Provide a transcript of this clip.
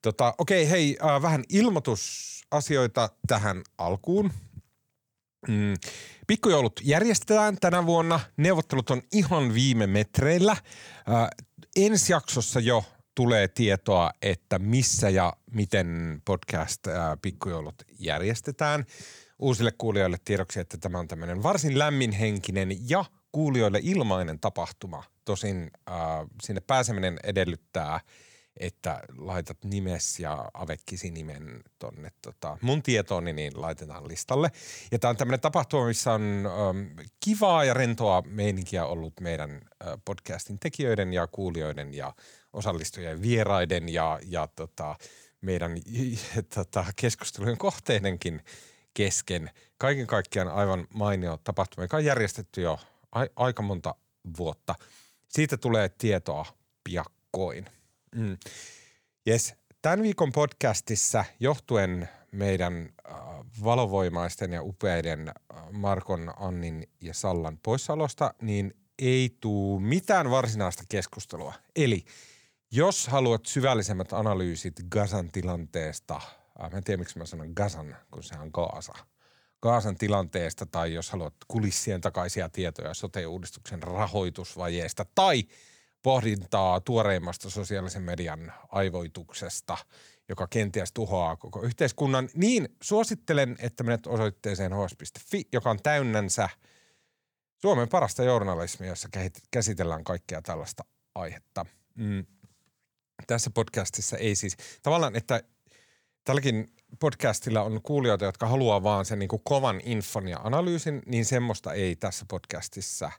Tota okei hei vähän ilmoitusasioita tähän alkuun. Pikkujoulut järjestetään tänä vuonna. Neuvottelut on ihan viime metreillä. Ää, ensi jaksossa jo tulee tietoa, että missä ja miten podcast ää, Pikkujoulut järjestetään. Uusille kuulijoille tiedoksi, että tämä on tämmöinen varsin lämminhenkinen ja kuulijoille ilmainen tapahtuma. Tosin ää, sinne pääseminen edellyttää että laitat nimes ja avekkisi nimen tonne, tota, mun tietooni, niin laitetaan listalle. Ja tämä on tämmöinen tapahtuma, missä on ö, kivaa ja rentoa meininkiä ollut meidän ö, podcastin tekijöiden ja kuulijoiden ja osallistujien vieraiden ja, ja tota, meidän y- ja, tota, keskustelujen kohteidenkin kesken. Kaiken kaikkiaan aivan mainio tapahtuma, joka on järjestetty jo a- aika monta vuotta. Siitä tulee tietoa piakkoin. Jes, mm. tämän viikon podcastissa johtuen meidän valovoimaisten ja upeiden Markon, Annin ja Sallan poissaolosta, niin ei tule mitään varsinaista keskustelua. Eli jos haluat syvällisemmät analyysit Gazan tilanteesta, mä en tiedä miksi mä sanon Gazan, kun se on Kaasa, Kaasan tilanteesta tai jos haluat kulissien takaisia tietoja sote-uudistuksen rahoitusvajeesta tai pohdintaa tuoreimmasta sosiaalisen median aivoituksesta, joka kenties tuhoaa koko yhteiskunnan, niin suosittelen, että menet osoitteeseen hs.fi, joka on täynnänsä Suomen parasta journalismia, jossa käsitellään kaikkea tällaista aihetta. Mm. Tässä podcastissa ei siis, tavallaan, että tälläkin podcastilla on kuulijoita, jotka haluaa vaan sen niin kuin kovan infon ja analyysin, niin semmoista ei tässä podcastissa